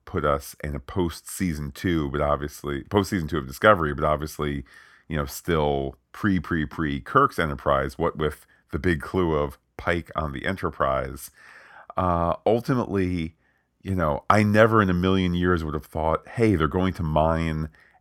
put us in a post-season two but obviously post-season two of discovery but obviously you know still pre-pre-pre-kirk's enterprise what with the big clue of pike on the enterprise uh, ultimately you know i never in a million years would have thought hey they're going to mine